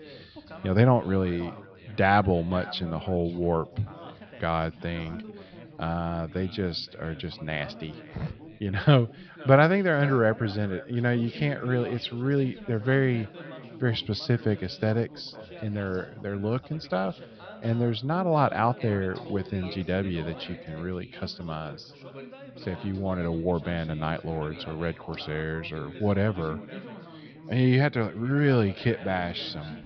know they don't really dabble much in the whole warp god thing uh they just are just nasty you know but i think they're underrepresented you know you can't really it's really they're very very specific aesthetics in their their look and stuff and there's not a lot out there within gw that you can really customize So if you wanted a war band of night lords or red corsairs or whatever I mean, you had to really kit bash